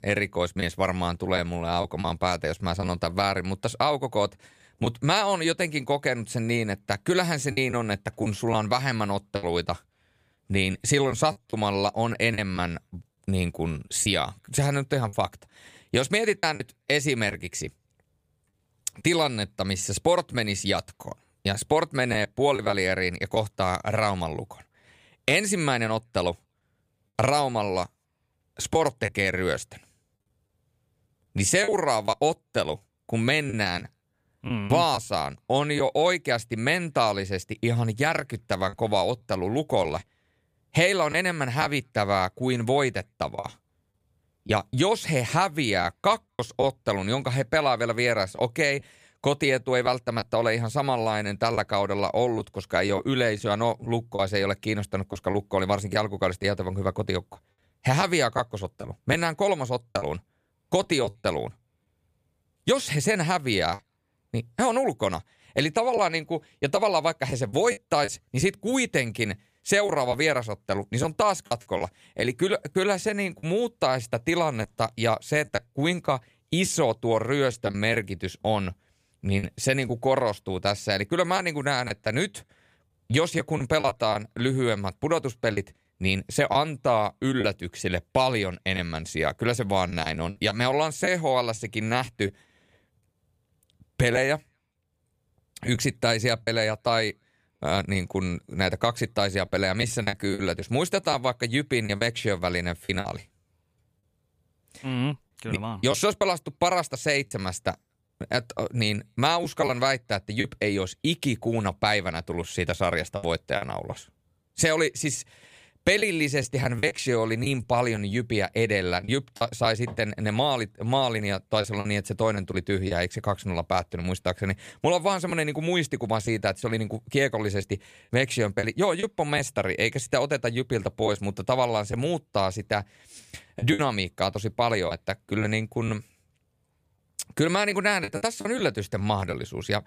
erikoismies varmaan tulee mulle aukomaan päätä, jos mä sanon tämän väärin, mutta aukokoot. Mutta mä oon jotenkin kokenut sen niin, että kyllähän se niin on, että kun sulla on vähemmän otteluita, niin silloin sattumalla on enemmän niin sijaa. Sehän on nyt ihan fakta. Jos mietitään nyt esimerkiksi tilannetta, missä Sport menisi jatkoon ja Sport menee ja kohtaa Rauman lukon. Ensimmäinen ottelu Raumalla Sport tekee ryöstön. Niin seuraava ottelu, kun mennään vaasaan, on jo oikeasti mentaalisesti ihan järkyttävän kova ottelu lukolle heillä on enemmän hävittävää kuin voitettavaa. Ja jos he häviää kakkosottelun, jonka he pelaavat vielä vieras, okei, kotietu ei välttämättä ole ihan samanlainen tällä kaudella ollut, koska ei ole yleisöä. No, lukkoa se ei ole kiinnostanut, koska lukko oli varsinkin alkukaudesta jätävän hyvä kotiokko. He häviää kakkosottelu. Mennään kolmasotteluun, kotiotteluun. Jos he sen häviää, niin he on ulkona. Eli tavallaan, niin kuin, ja tavallaan vaikka he se voittaisi, niin sitten kuitenkin Seuraava vierasottelu, niin se on taas katkolla. Eli kyllä, kyllä se niin kuin muuttaa sitä tilannetta ja se, että kuinka iso tuo ryöstön merkitys on, niin se niin kuin korostuu tässä. Eli kyllä mä niin kuin näen, että nyt, jos ja kun pelataan lyhyemmät pudotuspelit, niin se antaa yllätyksille paljon enemmän sijaa. Kyllä se vaan näin on. Ja me ollaan CHL nähty pelejä, yksittäisiä pelejä tai. Äh, niin kun näitä kaksittaisia pelejä. Missä näkyy yllätys? Muistetaan vaikka Jypin ja Vexion välinen finaali. Mm, kyllä vaan. Niin, Jos se olisi pelastu parasta seitsemästä, et, niin mä uskallan väittää, että Jyp ei olisi ikikuuna päivänä tullut siitä sarjasta voittajana ulos. Se oli siis pelillisesti hän oli niin paljon jypiä edellä. Jypta sai sitten ne maalit, maalin ja taisi olla niin, että se toinen tuli tyhjä, Eikö se 2 päättynyt, muistaakseni? Mulla on vaan semmoinen muistikuva siitä, että se oli niinku kiekollisesti Vexion peli. Joo, Jyp on mestari, eikä sitä oteta Jypiltä pois, mutta tavallaan se muuttaa sitä dynamiikkaa tosi paljon, että kyllä niin kuin, kyllä mä niin kuin näen, että tässä on yllätysten mahdollisuus ja